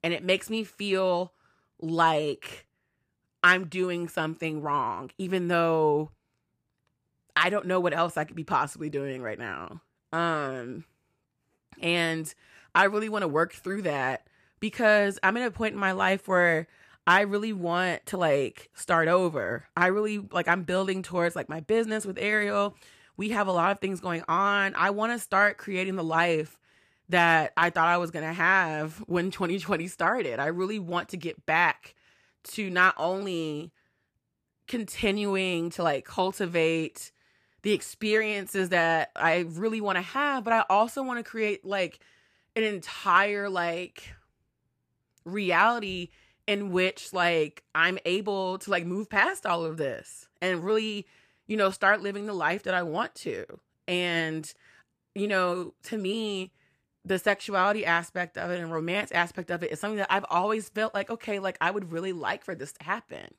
and it makes me feel like i'm doing something wrong even though i don't know what else i could be possibly doing right now um and I really want to work through that because I'm in a point in my life where I really want to like start over. I really like I'm building towards like my business with Ariel. We have a lot of things going on. I want to start creating the life that I thought I was going to have when 2020 started. I really want to get back to not only continuing to like cultivate the experiences that I really want to have, but I also want to create like an entire like reality in which like I'm able to like move past all of this and really you know start living the life that I want to and you know to me the sexuality aspect of it and romance aspect of it is something that I've always felt like okay like I would really like for this to happen